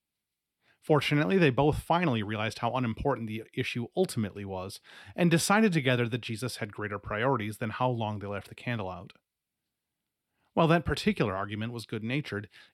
Fortunately, they both finally realized how unimportant the issue ultimately was, and decided together that Jesus had greater priorities than how long they left the candle out. While that particular argument was good natured,